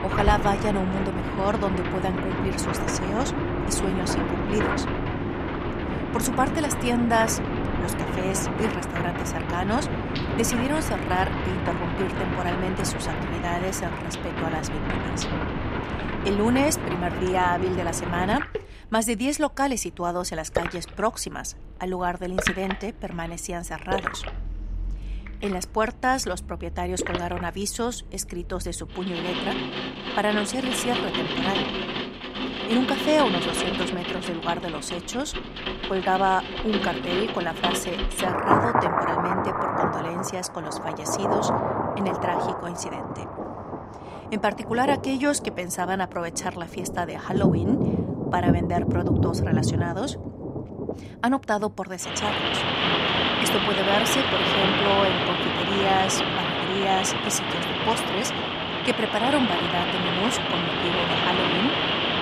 Ojalá vayan a un mundo mejor donde puedan cumplir sus deseos y sueños incumplidos. Por su parte, las tiendas, los cafés y restaurantes cercanos decidieron cerrar e interrumpir temporalmente sus actividades en respeto a las víctimas. El lunes, primer día hábil de la semana, más de 10 locales situados en las calles próximas al lugar del incidente permanecían cerrados. En las puertas, los propietarios colgaron avisos escritos de su puño y letra. Para anunciar el cierre temporal. En un café a unos 200 metros del lugar de los hechos, colgaba un cartel con la frase Cerrado temporalmente por condolencias con los fallecidos en el trágico incidente. En particular, aquellos que pensaban aprovechar la fiesta de Halloween para vender productos relacionados han optado por desecharlos. Esto puede verse, por ejemplo, en confiterías, panaderías y sitios de postres que prepararon variedad de menús con motivo de Halloween,